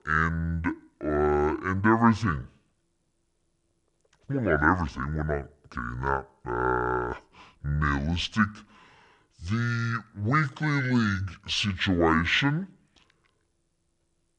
end uh, end everything. Well, not everything. We're not getting that uh, nihilistic. The weekly league situation.